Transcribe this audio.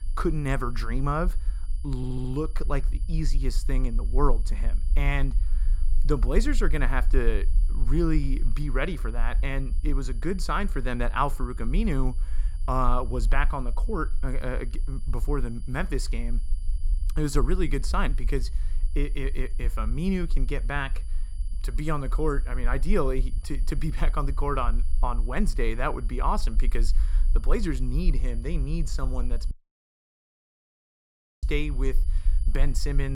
could not never dream of, look like the easiest thing in the world to him. And the Blazers are going to have to really be ready for that. And it was a good sign for them that Al-Farouk Aminu uh, was back on the court uh, before the Memphis game. It was a really good sign because it, it, if Aminu can get back to be on the court, I mean, ideally, to, to be back on the court on, on Wednesday, that would be awesome because – the Blazers need him. They need someone that's stay with Ben